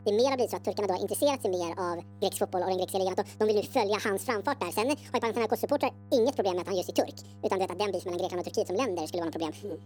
det är mer har blivit så att turkarna då har intresserat sig mer av grekisk fotboll och den grekiska ligan att de, de vill nu följa hans framfart där. Sen har ju Panathinaikos supportrar Inget problem med att han just är turk. Utan du vet att den bif mellan Grekland och Turkiet som länder skulle vara något problem.